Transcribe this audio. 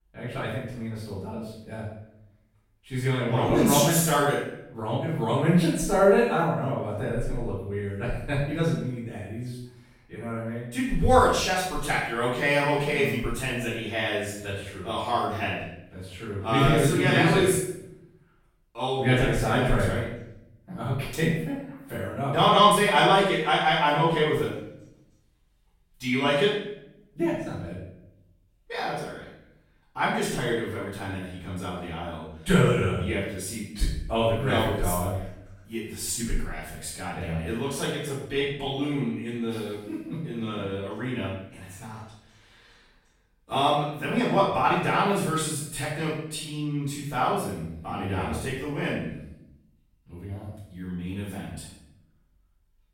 Actually, I think Tamina still does. Yeah. She's the only one. Romans but Roman start it. If Roman should start it, I don't know about that. That's gonna look weird. he doesn't need that. He's, you know what I mean. Dude wore a chest protector. Okay, I'm okay mm. if he pretends that he has. That's true. A hard head. That's true. What do you think uh, of his so new yeah, music? That was... Oh, we gotta yeah. take a sidetrack, yeah, right? Okay, fair enough. No, no, I'm saying I like it. I, I, am okay with it. Do you like it? Yeah, it's not bad. Yeah, it's all right. I'm just tired of every time that he comes out of the aisle, Da-da. you have to see. Da-da. Oh, the graphic no, dog. Yeah, the stupid graphics, god yeah. damn it. It looks like it's a big balloon in the in the arena. And it's not. Um, then we had what? Body Donna's versus Techno Team 2000. Body yeah. Donna's take the win. Moving on. Your main event.